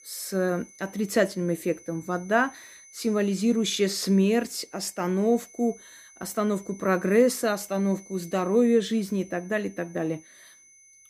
с отрицательным эффектом вода, символизирующая смерть, остановку, остановку прогресса, остановку здоровья жизни и так далее, и так далее.